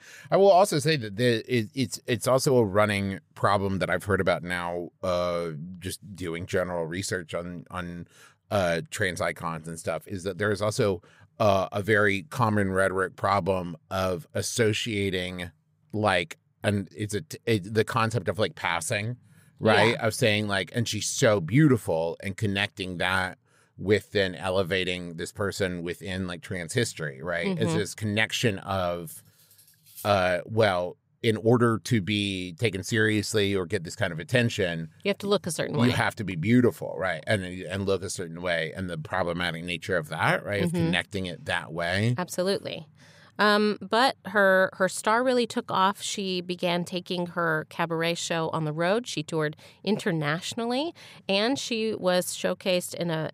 I will also say that the, it, it's it's also a running problem that I've heard about now. Uh, just doing general research on on uh, trans icons and stuff is that there is also uh, a very common rhetoric problem of associating like and it's a it's the concept of like passing, right? Yeah. Of saying like, and she's so beautiful, and connecting that within elevating this person within like trans history right mm-hmm. It's this connection of uh well in order to be taken seriously or get this kind of attention you have to look a certain you way you have to be beautiful right and and look a certain way and the problematic nature of that right mm-hmm. of connecting it that way absolutely um, but her her star really took off. She began taking her cabaret show on the road. She toured internationally, and she was showcased in a